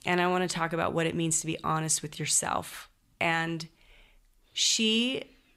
and i want to talk about what it means to be honest with yourself and she